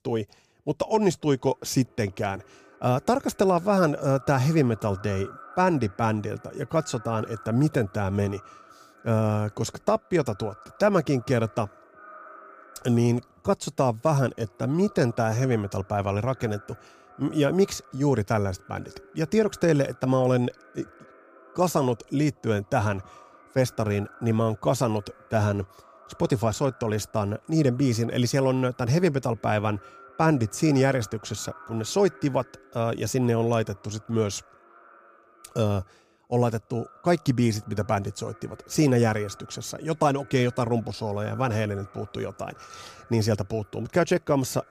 mutta onnistuiko sittenkään? Äh, tarkastellaan vähän äh, tää Heavy Metal Day bändi bändiltä, ja katsotaan, että miten tää meni koska tappiota tuotti tämäkin kerta, niin katsotaan vähän, että miten tämä heavy metal päivä oli rakennettu ja miksi juuri tällaiset bändit. Ja tiedoksi teille, että mä olen kasannut liittyen tähän festariin, niin mä oon kasannut tähän Spotify-soittolistaan niiden biisin, eli siellä on tämän heavy metal päivän bändit siinä järjestyksessä, kun ne soittivat ja sinne on laitettu sitten myös on laitettu kaikki biisit, mitä bändit soittivat, siinä järjestyksessä. Jotain, okei, okay, jotain rumpusoloja ja heille nyt puuttuu jotain, niin sieltä puuttuu. Mutta käy checkamassa